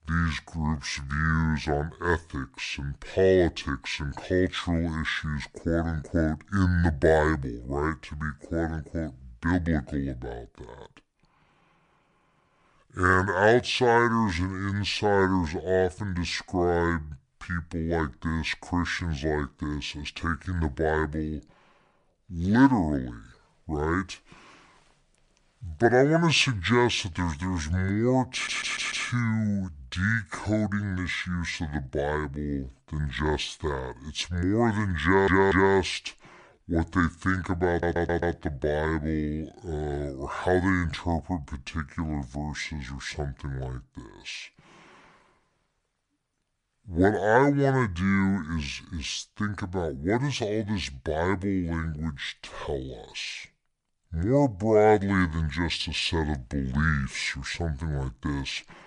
these groups' views on ethics and politics and cultural issues, quote unquote, in the Bible, right? To be, quote unquote, biblical about that. And outsiders and insiders often describe people like this, Christians like this, as taking the Bible literally, right? But I want to suggest that there's more to decoding this use of the Bible than just that. It's more than just what they think about the Bible or how they interpret particular verses or something like this. What I want to do is, is think about what does all this Bible language tell us? More broadly than just a set of beliefs or something like this,